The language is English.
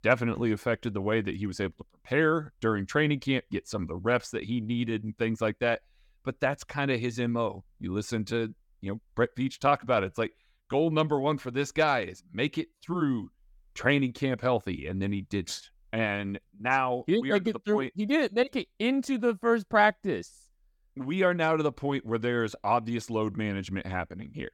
definitely affected the way that he was able to prepare during training camp, get some of the reps that he needed and things like that. But that's kind of his MO. You listen to you know, Brett Beach talked about it. It's like goal number one for this guy is make it through training camp healthy. And then he did. And now we are to it the through. point he did it make it into the first practice. We are now to the point where there's obvious load management happening